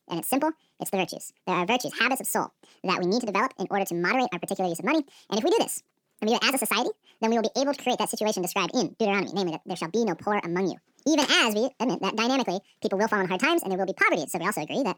And it's simple it's the virtues. There are virtues, habits of soul that we need to develop in order to moderate our particular use of money. And if we do this, and we do it as a society, then we will be able to create that situation described in Deuteronomy, namely that there shall be no poor among you. Even as we admit that dynamically people will fall in hard times and there will be poverty. So we also agree that,